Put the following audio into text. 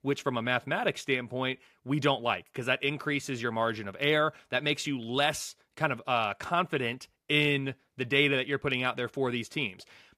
which from a mathematics standpoint we don't like because that increases your margin of error that makes you less kind of uh, confident in the data that you're putting out there for these teams,